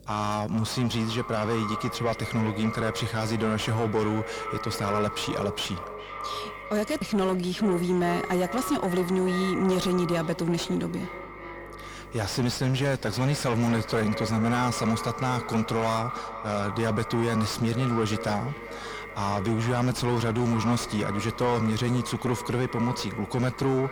a musím říct, že právě i díky třeba technologiím, které přichází do našeho oboru, je to stále lepší a lepší. O jaké technologiích mluvíme a jak vlastně ovlivňují měření diabetu v dnešní době? Já si myslím, že takzvaný self-monitoring, to znamená samostatná kontrola uh, diabetu, je nesmírně důležitá a využíváme celou řadu možností, ať už je to měření cukru v krvi pomocí glukometru,